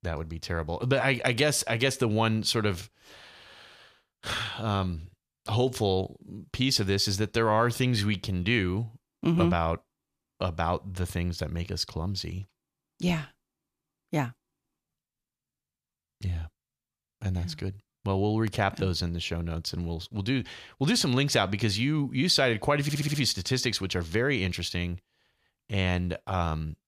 that would be terrible but i i guess I guess the one sort of um hopeful piece of this is that there are things we can do mm-hmm. about about the things that make us clumsy yeah yeah yeah and that's yeah. good well we'll recap those in the show notes and we'll we'll do we'll do some links out because you you cited quite a few statistics which are very interesting and um